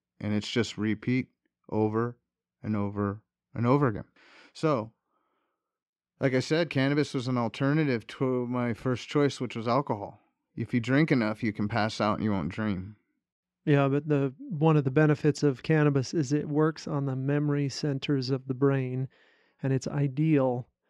and it's just repeat. Over and over and over again, so, like I said, cannabis was an alternative to my first choice, which was alcohol. If you drink enough, you can pass out and you won't dream, yeah, but the one of the benefits of cannabis is it works on the memory centers of the brain, and it's ideal